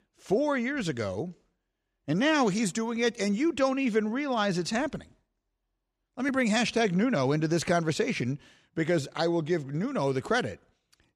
four years ago. And now he's doing it, and you don't even realize it's happening. Let me bring hashtag Nuno into this conversation because I will give Nuno the credit.